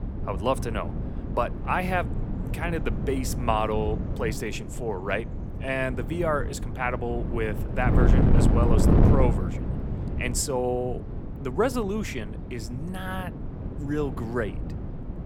I would love to know, but I have kind of the base model PlayStation four right, and the v r is compatible with that version as well as the pro version, and so the resolution is not real great,